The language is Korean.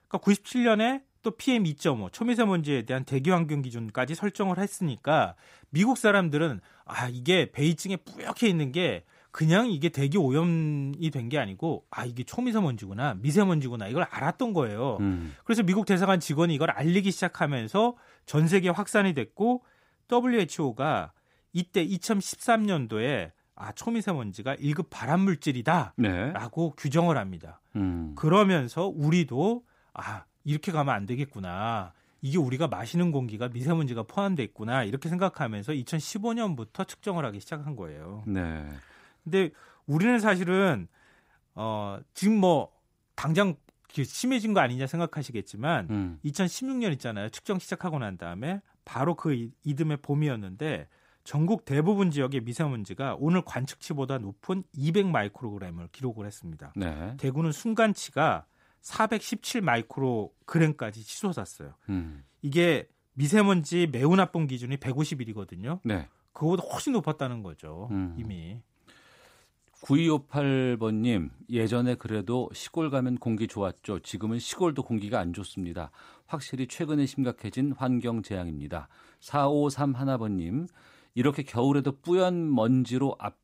97년에 또 PM2.5, 초미세먼지에 대한 대기환경 기준까지 설정을 했으니까 미국 사람들은 아 이게 베이징에 뿌옇게 있는 게 그냥 이게 대기 오염이 된게 아니고 아 이게 초미세먼지구나 미세먼지구나 이걸 알았던 거예요. 음. 그래서 미국 대사관 직원이 이걸 알리기 시작하면서 전세계 확산이 됐고 WHO가 이때 2013년도에 아 초미세먼지가 1급 발암물질이다 라고 네. 규정을 합니다. 음. 그러면서 우리도 아 이렇게 가면 안 되겠구나. 이게 우리가 마시는 공기가 미세먼지가 포함돼 있구나. 이렇게 생각하면서 2015년부터 측정을 하기 시작한 거예요. 네. 근데 우리는 사실은, 어, 지금 뭐, 당장, 심해진 거 아니냐 생각하시겠지만, 음. 2016년 있잖아요. 측정 시작하고 난 다음에, 바로 그 이듬해 봄이었는데, 전국 대부분 지역의 미세먼지가 오늘 관측치보다 높은 200 마이크로그램을 기록을 했습니다. 네. 대구는 순간치가 417 마이크로그램까지 치솟았어요. 음. 이게 미세먼지 매우 나쁜 기준이 150일이거든요. 네. 그거보다 훨씬 높았다는 거죠, 이미. 음. 9258번님, 예전에 그래도 시골 가면 공기 좋았죠. 지금은 시골도 공기가 안 좋습니다. 확실히 최근에 심각해진 환경 재앙입니다. 4531번님, 이렇게 겨울에도 뿌연 먼지로